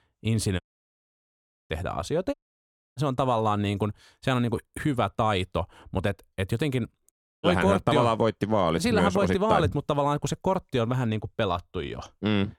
insinööri, tehdä asioita, mitään, se on tavallaan, niin kuin, on niin kuin hyvä taito, mutta että et jotenkin, sillä hän on, tavallaan voitti vaalit. Sillähän voitti osittain. vaalit, mutta tavallaan kun se kortti on vähän niin kuin pelattu jo. Mm,